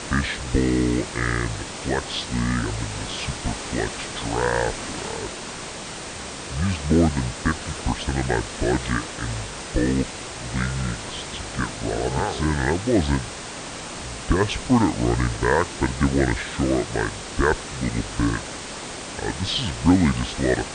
Fishbowl and the Flex League. I'm in the super flex draft. I used more than fifty percent of my budget in both leagues to get Robinson. Wow. And I wasn't desperate at running back, but I did want to shore up my depth a little bit. Uh, this is really just a lot of